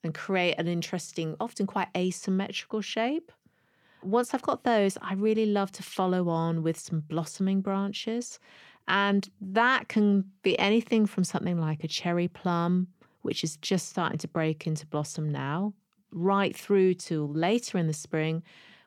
and create an interesting, often quite asymmetrical shape. Once I've got those, I really love to follow on with some blossoming branches. And that can be anything from something like a cherry plum, which is just starting to break into blossom now, right through to later in the spring